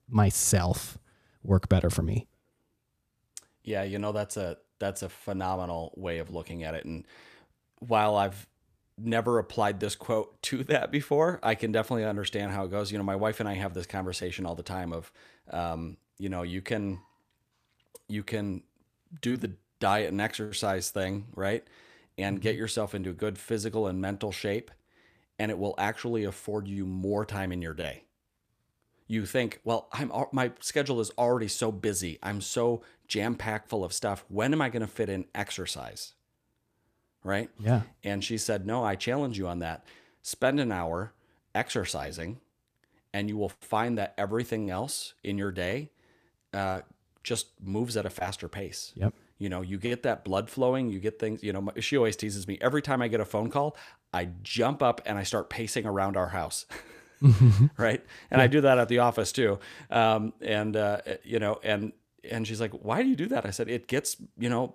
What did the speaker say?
myself work better for me yeah you know that's a that's a phenomenal way of looking at it and while i've never applied this quote to that before i can definitely understand how it goes you know my wife and i have this conversation all the time of um, you know you can you can do the diet and exercise thing right and get yourself into a good physical and mental shape, and it will actually afford you more time in your day. You think, well, I'm all, my schedule is already so busy, I'm so jam packed full of stuff. When am I going to fit in exercise? Right? Yeah. And she said, no, I challenge you on that. Spend an hour exercising, and you will find that everything else in your day uh, just moves at a faster pace. Yep you know, you get that blood flowing, you get things, you know, she always teases me every time I get a phone call, I jump up and I start pacing around our house. mm-hmm. Right. And yeah. I do that at the office too. Um, and, uh, you know, and, and she's like, why do you do that? I said, it gets, you know,